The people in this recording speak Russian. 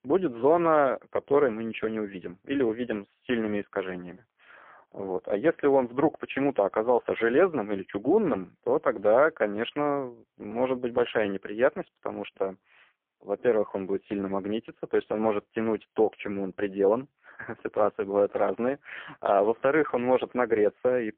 будет зона, которой мы ничего не увидим. Или увидим с сильными искажениями. Вот. А если он вдруг почему-то оказался железным или чугунным, то тогда, конечно, может быть большая неприятность, потому что, во-первых, он будет сильно магнититься, то есть он может тянуть то, к чему он приделан. Ситуации бывают разные. А, во-вторых, он может нагреться и